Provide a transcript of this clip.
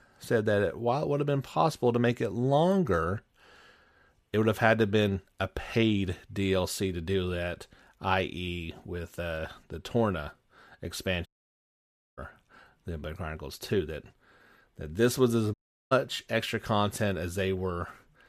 said that it, while it would have been possible to make it longer, it would have had to have been a paid DLC to do that, i.e., with uh, the Torna expansion the Embedded Chronicles 2. That, that this was as much extra content as they were,